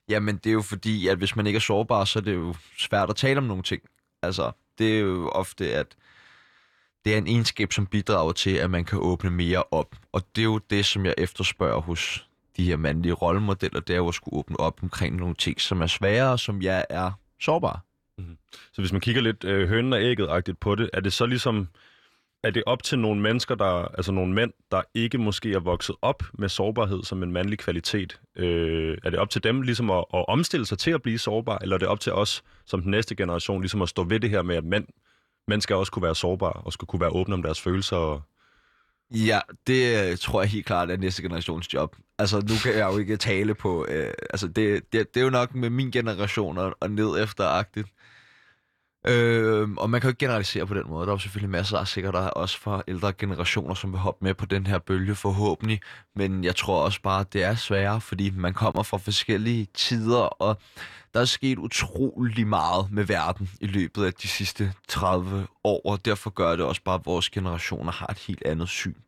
jamen, det er jo fordi, at hvis man ikke er sårbar, så er det jo svært at tale om nogle ting. Altså, det er jo ofte, at det er en egenskab, som bidrager til, at man kan åbne mere op. Og det er jo det, som jeg efterspørger hos de her mandlige rollemodeller. Det er jo at skulle åbne op omkring nogle ting, som er sværere, som jeg er sårbar. Mm-hmm. Så hvis man kigger lidt øh, høn og ægget-agtigt på det, er det så ligesom... Er det op til nogle mennesker, der altså nogle mænd, der ikke måske er vokset op med sårbarhed som en mandlig kvalitet, øh, er det op til dem ligesom at, at omstille sig til at blive sårbar? eller er det op til os som den næste generation ligesom at stå ved det her med at mænd, mænd skal også kunne være sårbare og skal kunne være åbne om deres følelser? Og... Ja, det tror jeg helt klart er næste generations job. Altså nu kan jeg jo ikke tale på, øh, altså det, det, det er jo nok med min generation og, og ned efteragtigt. Øh, og man kan jo ikke generalisere på den måde. Der er jo selvfølgelig masser af sikkert også fra ældre generationer, som vil hoppe med på den her bølge forhåbentlig. Men jeg tror også bare, at det er sværere, fordi man kommer fra forskellige tider, og der er sket utrolig meget med verden i løbet af de sidste 30 år. Og derfor gør det også bare, at vores generationer har et helt andet syn